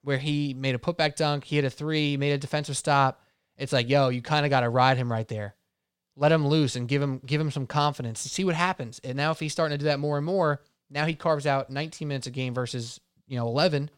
where he made a putback dunk, he hit a three, he made a defensive stop. It's like yo, you kind of got to ride him right there, let him loose and give him give him some confidence to see what happens. And now if he's starting to do that more and more, now he carves out 19 minutes a game versus you know 11,